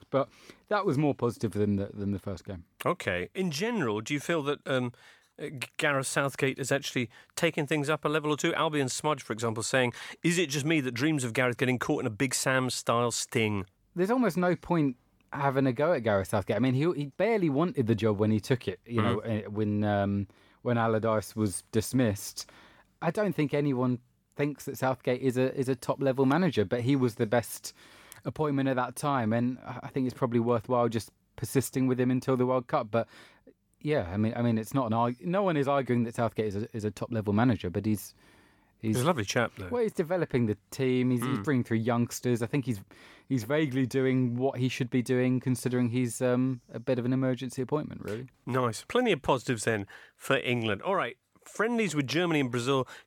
But that was more positive than the, than the first game. Okay. In general, do you feel that um, Gareth Southgate is actually taking things up a level or two? Albion Smudge, for example, saying, Is it just me that dreams of Gareth getting caught in a Big Sam style sting? There's almost no point having a go at Gareth Southgate. I mean, he, he barely wanted the job when he took it, you mm. know, when. Um, when Allardyce was dismissed, I don't think anyone thinks that Southgate is a is a top level manager. But he was the best appointment at that time, and I think it's probably worthwhile just persisting with him until the World Cup. But yeah, I mean, I mean, it's not. An, no one is arguing that Southgate is a, is a top level manager, but he's. He's, he's a lovely chap, though. Well, he's developing the team. He's, mm. he's bringing through youngsters. I think he's, he's vaguely doing what he should be doing, considering he's um, a bit of an emergency appointment, really. Nice. Plenty of positives, then, for England. All right, friendlies with Germany and Brazil